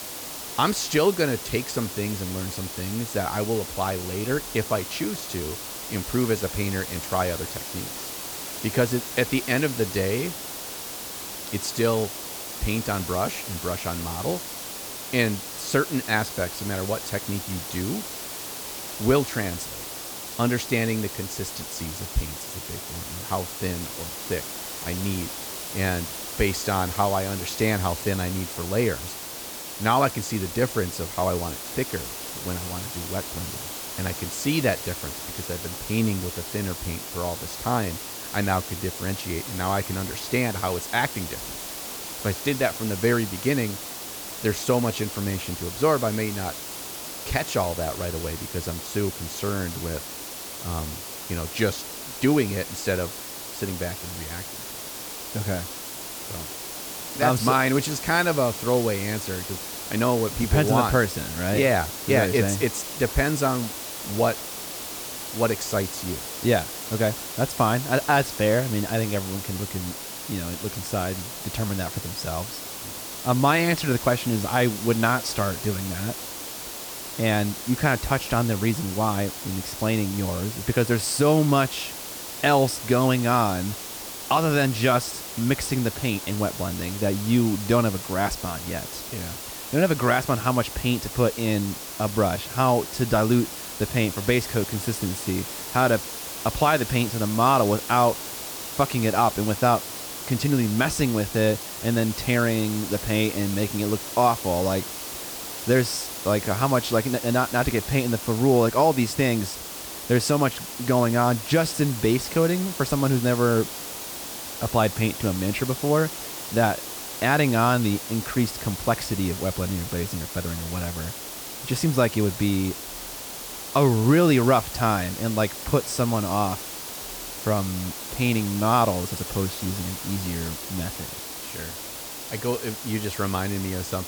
I'm still gonna take some things and learn some things that I will apply later if I choose to improve as a painter and try other techniques. Because it, at the end of the day, it's still paint on brush and brush on model. And certain aspects, no matter what technique you do, will translate. Understanding the consistencies of paints is a big one, and how thin or thick I need. And based on how I understand how thin I need for layers. Now I can see the difference of how I want it thicker when I want to do wet blending, and I can see that difference because I've been painting with a thinner paint for all this time. I now can differentiate, and now I can understand how it's acting different. If I did that from the very beginning, there's so much information to absorb I may not catch all that right away because I'm too concerned with um, you know just doing it instead of sitting back and reacting to it okay so. That's so, mine, which is kind of a throwaway answer because I know what people depends want. on the person, right? Yeah, that's yeah. It's saying. it's depends on what what excites you. Yeah, okay. That's fine. I, that's fair. I mean, I think everyone can look in, you know, look inside and determine that for themselves. Mm. Um, my answer to the question is, I would not start doing that. And you kind of touched on the reason why in explaining yours is because there's so much else going on. Other than just mixing the paint and wet blending, that you don't have a grasp on yet. Yeah, you don't have a grasp on how much paint to put in a brush, how to dilute the paint for base coat consistency, how to apply the paint to the model without fucking it up and without continually messing with it and then tearing the paint and making it look awful. Like there's like a, how much like not not to get paint in the rule, Like all these things. There's so much going on just in base coating for someone who's never. Applied paint to a miniature before that, adding on the increased complexity of wet blending or glazing or feathering or whatever, it just seems like it would be a really rough time and like put someone off from painting models as opposed to using an easier method. Sure, I go. You just reminded me of